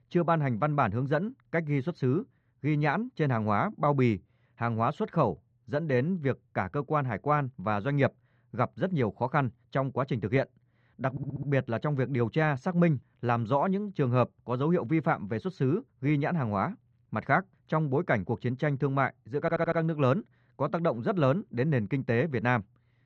chưa ban hành văn bản hướng dẫn cách ghi xuất xứ ghi nhãn trên hàng hóa bao bì hàng hóa xuất khẩu dẫn đến việc cả cơ quan hải quan và doanh nghiệp gặp rất nhiều khó khăn trong quá trình thực hiện, đặc biệt là trong việc điều tra xác minh, làm rõ những trường hợp có dấu hiệu vi phạm về xuất xứ, ghi nhãn hàng hóa. Mặt khác, trong bối cảnh cuộc chiến tranh thương mại giữa các nước lớn có tác động rất lớn đến nền kinh tế Việt Nam.